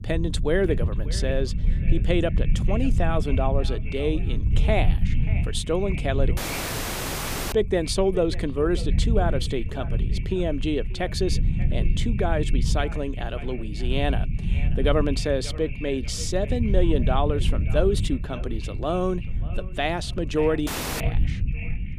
where the government says he paid up to $20,000 a day in cash for stolen catalytic Spick then sold those converters to two out-of-state companies, PMG of Texas and Two Guys Recycling out of Louisiana. The government says Spick made 7 million dollars from those two companies alone. The vast majority cash.